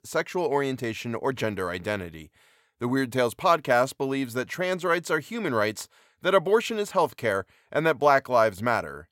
sexual orientation or gender identity. The Weird Tales podcast believes that trans rights are human rights, that abortion is healthcare and that black lives matter